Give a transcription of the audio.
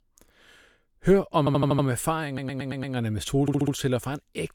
Hør om erfaringerne med solceller fra en